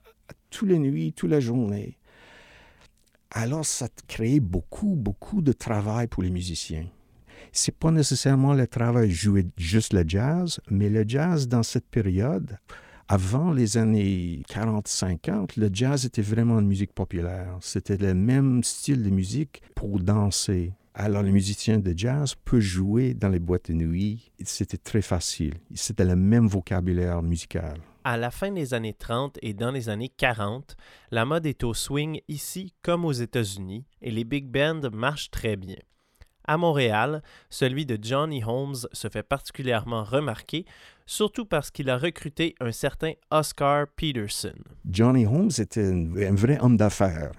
toutes les nuits, toute la journée. Alors, ça a créé beaucoup, beaucoup de travail pour les musiciens. C'est pas nécessairement le travail de jouer juste le jazz, mais le jazz dans cette période, avant les années 40-50, le jazz était vraiment une musique populaire. C'était le même style de musique pour danser. Alors le musicien de jazz peut jouer dans les boîtes de nuit, c'était très facile, c'était le même vocabulaire musical. À la fin des années 30 et dans les années 40, la mode est au swing ici comme aux États-Unis et les big bands marchent très bien. À Montréal, celui de Johnny Holmes se fait particulièrement remarquer surtout parce qu'il a recruté un certain Oscar Peterson. Johnny Holmes était un vrai homme